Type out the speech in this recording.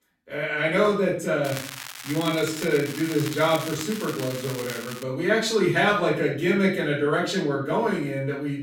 i know that uh you want us to do this job for super gloves or whatever but we actually have like a gimmick and a direction we're going in that we